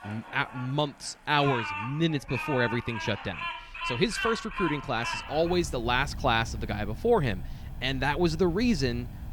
m- at months hours minutes before everything shut down so his first recruiting class is always the last class of the guy before him and that was the reason